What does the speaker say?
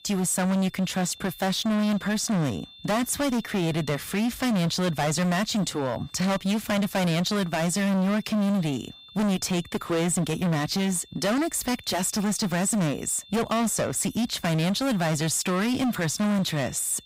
you with someone you can trust professionally and personally. That's why they created their free financial advisor matching tool to help you find a financial advisor in your community. When you take the quiz and get your matches, don't expect just a list of resumes. You'll also see each financial advisor's story and personal interests.